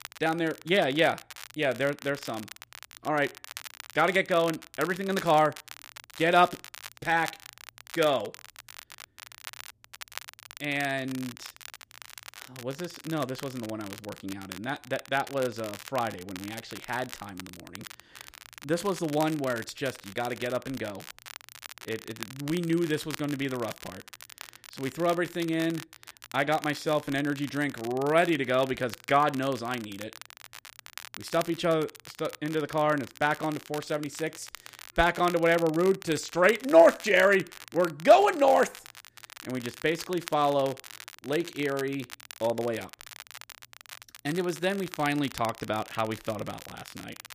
down there yeah yeah yeah There, there's some all right gotta get going everything in the car get up pack go and oh, was this no this wasn't the one i was working out in that that that was a friday when we actually had time in the morning this was the one where it's just you got to get up and go it, it we knew this was going to be the rough part so we threw everything in I got myself an energy drink ready to go because God knows I need it. We stuff each other into the car and it's back onto 476, back onto whatever route to straight north, Jerry. We're going north. And we just basically follow Lake Erie all the way up. And it was then we finally talked about how we felt about last night.